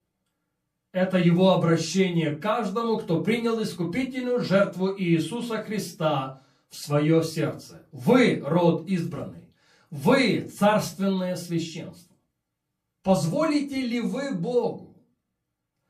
Это его обращение к каждому, кто принял искупительную жертву Иисуса Христа в свое сердце. Вы род избранный, вы царственное священство. Позволите ли вы Богу?